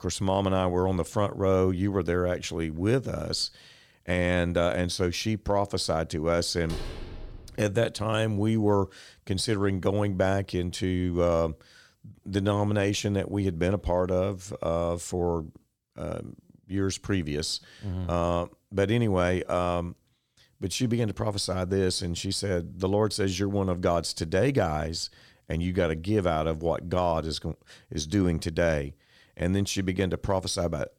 Mom and I were on the front row. You were there actually with us, and uh, and so she prophesied to us. And at that time, we were considering going back into uh, the denomination that we had been a part of uh, for uh, years previous. Mm-hmm. Uh, but anyway. Um, but she began to prophesy this, and she said, The Lord says you're one of God's today guys, and you got to give out of what God is, going, is doing today. And then she began to prophesy about